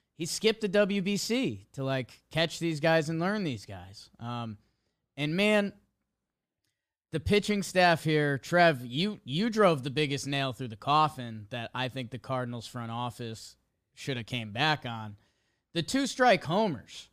he skipped the WBC to like catch these guys and learn these guys. Um, and man the pitching staff here, Trev, you you drove the biggest nail through the coffin that I think the Cardinals front office should have came back on. The two-strike homers.